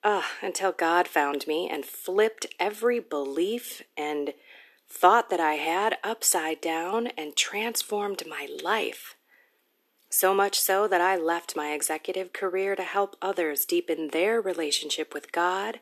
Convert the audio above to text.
Uh, until God found me and flipped every belief and thought that I had upside down and transformed my life. So much so that I left my executive career to help others deepen their relationship with God